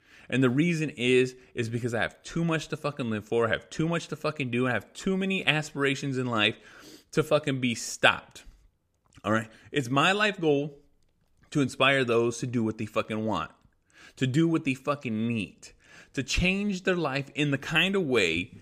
And the reason is, is because I have too much to fucking live for. I have too much to fucking do. I have too many aspirations in life to fucking be stopped. All right? It's my life goal to inspire those to do what they fucking want. To do what they fucking need. To change their life in the kind of way